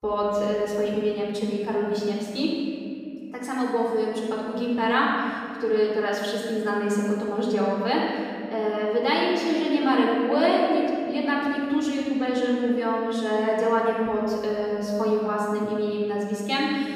pod swoim imieniem, czyli Karol Wiśniewski. Tak samo było w przypadku Gimpera, który teraz wszystkim znany jest jako Tomasz Działowy. Wydaje mi się, że nie ma reguły, niek- jednak niektórzy YouTuberzy mówią, że działanie pod swoim własnym imieniem, nazwiskiem